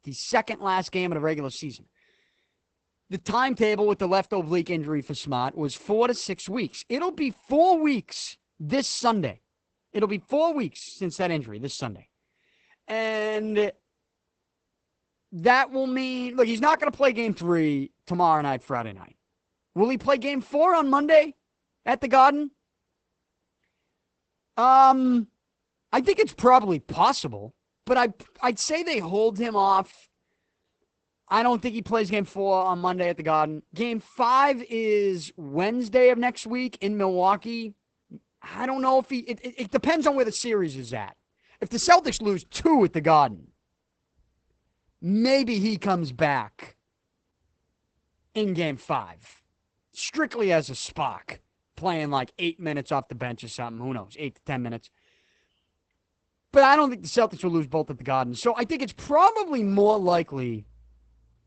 the second last game of the regular season. The timetable with the left oblique injury for Smart was four to six weeks. It'll be four weeks this Sunday. It'll be four weeks since that injury this Sunday. And that will mean look, he's not going to play game three tomorrow night, Friday night. Will he play game four on Monday at the Garden? Um, I think it's probably possible, but i I'd say they hold him off. I don't think he plays game four on Monday at the garden. Game five is Wednesday of next week in Milwaukee. I don't know if he it, it, it depends on where the series is at. If the Celtics lose two at the garden, maybe he comes back in game five, strictly as a spock playing like 8 minutes off the bench or something who knows 8 to 10 minutes but i don't think the Celtics will lose both at the garden so i think it's probably more likely